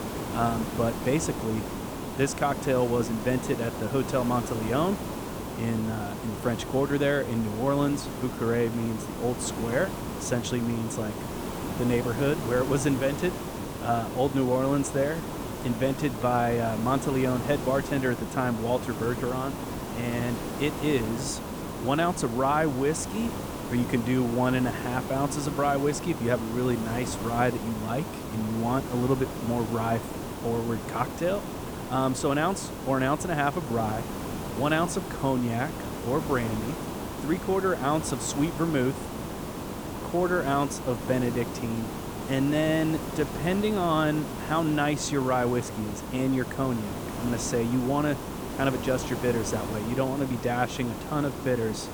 um, but basically this cocktail was invented at the hotel monteleone in uh, in the french quarter there in new orleans Bucure means the old square essentially means like the neighborhood where it was invented uh, old new orleans there invented by uh, monteleone head bartender at the time walter bergeron and it is one ounce of rye whiskey Or you can do one and a half ounces of rye whiskey if you have a really nice rye that you like and you want a little bit more rye forward cocktail. Um, So, an ounce or an ounce and a half of rye, one ounce of cognac or brandy, three quarter ounce of sweet vermouth, a quarter ounce of Benedictine. And then, depending on how nice your rye whiskey is and your cognac, I'm going to say you want to kind of adjust your bitters that way. You don't want to be dashing a ton of bitters